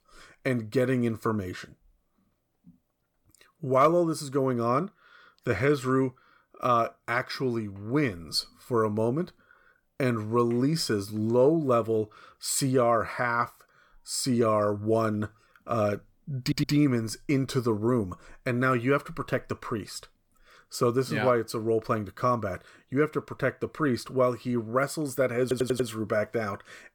and getting information. While all this is going on, the Hezru uh, actually wins for a moment and releases low-level CR half, CR one uh, demons into the room, and now you have to protect the priest. So this is yeah. why it's a role playing to combat. You have to protect the priest while he wrestles that Ezra back down.